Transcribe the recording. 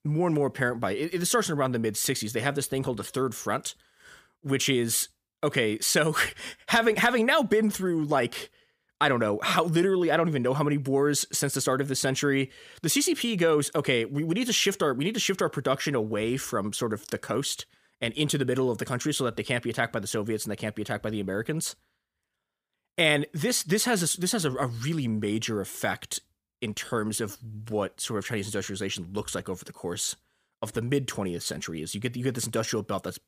more and more apparent by it, it starts around the mid 60s they have this thing called the third front which is okay so having having now been through like I don't know how literally I don't even know how many wars since the start of the century the CCP goes okay we, we need to shift our we need to shift our production away from sort of the coast. And into the middle of the country, so that they can't be attacked by the Soviets and they can't be attacked by the Americans. And this this has a, this has a, a really major effect in terms of what sort of Chinese industrialization looks like over the course of the mid twentieth century. Is you get you get this industrial belt that's